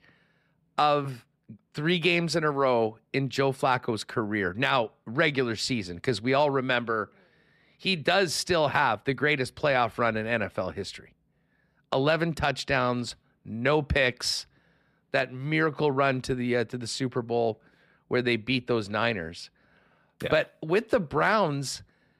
of three games in a row in Joe Flacco's career now regular season because we all remember he does still have the greatest playoff run in NFL history. 11 touchdowns, no picks, that miracle run to the uh, to the Super Bowl where they beat those Niners. Yeah. But with the Browns,